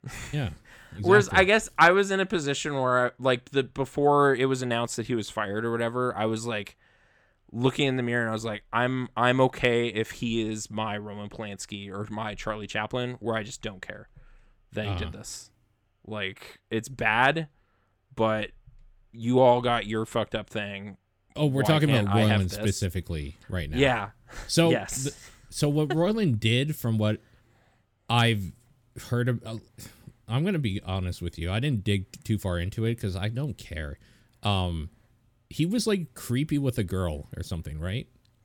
Yeah. Exactly. Whereas I guess I was in a position where, I, like, the before it was announced that he was fired or whatever, I was like looking in the mirror and I was like, "I'm I'm okay if he is my Roman Polanski or my Charlie Chaplin," where I just don't care that he uh-huh. did this. Like it's bad, but you all got your fucked up thing. Oh, we're Why talking about Royland specifically this? right now. Yeah. So yes. Th- so what Royland did from what i've heard of, uh, i'm gonna be honest with you i didn't dig too far into it because i don't care um, he was like creepy with a girl or something right